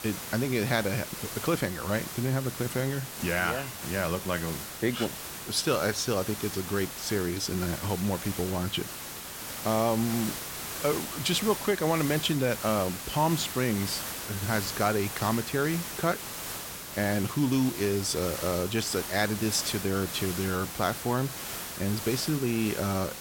it, i think it had a, a cliffhanger right didn't it have a cliffhanger yeah yeah it looked like it was big one. Still, I still i think it's a great series and i hope more people watch it um, uh, just real quick i want to mention that uh, palm springs has got a commentary cut and Hulu is uh, uh, just uh, added this to their to their platform, and it's basically uh,